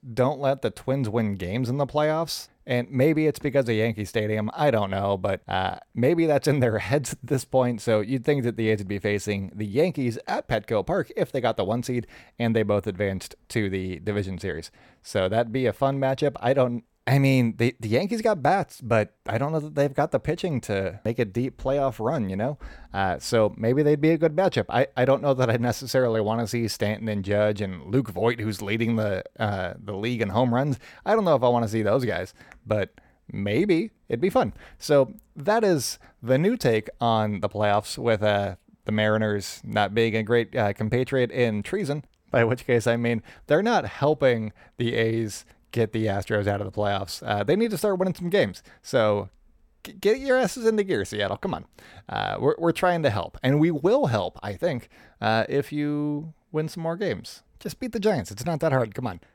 don't let the twins win games in the playoffs and maybe it's because of yankee stadium i don't know but uh, maybe that's in their heads at this point so you'd think that the a's would be facing the yankees at petco park if they got the one seed and they both advanced to the division series so that'd be a fun matchup i don't I mean, the the Yankees got bats, but I don't know that they've got the pitching to make a deep playoff run, you know? Uh, so maybe they'd be a good matchup. I, I don't know that I necessarily want to see Stanton and Judge and Luke Voigt, who's leading the, uh, the league in home runs. I don't know if I want to see those guys, but maybe it'd be fun. So that is the new take on the playoffs with uh, the Mariners not being a great uh, compatriot in treason, by which case, I mean they're not helping the A's. Get the Astros out of the playoffs. Uh, they need to start winning some games. So g- get your asses into gear, Seattle. Come on. Uh, we're, we're trying to help. And we will help, I think, uh, if you win some more games. Just beat the Giants. It's not that hard. Come on.